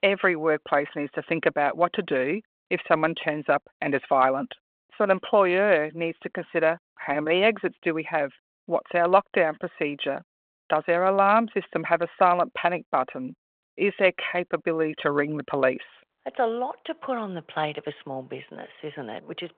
every workplace needs to think about what to do if someone turns up and is violent. So, an employer needs to consider how many exits do we have? What's our lockdown procedure? Does our alarm system have a silent panic button? Is there capability to ring the police? It's a lot to put on the plate of a small business, isn't it, which is